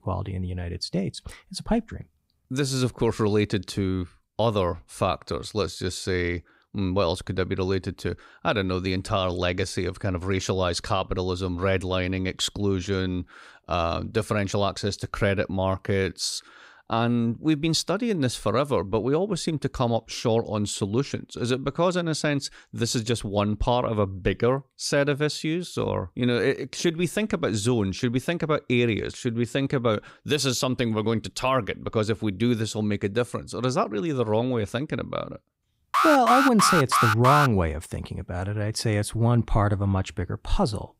in the United States is a pipe dream. This is, of course, related to other factors. Let's just say. What else could that be related to? I don't know the entire legacy of kind of racialized capitalism, redlining, exclusion, uh, differential access to credit markets, and we've been studying this forever, but we always seem to come up short on solutions. Is it because, in a sense, this is just one part of a bigger set of issues? Or you know, it, it, should we think about zones? Should we think about areas? Should we think about this is something we're going to target because if we do this, will make a difference? Or is that really the wrong way of thinking about it? Well, I wouldn't say it's the wrong way of thinking about it. I'd say it's one part of a much bigger puzzle.